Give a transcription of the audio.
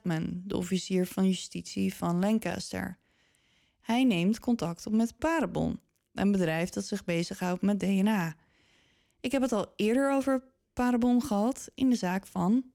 de officier van justitie van Lancaster. Hij neemt contact op met Parabon, een bedrijf dat zich bezighoudt met DNA. Ik heb het al eerder over Parabon gehad in de zaak van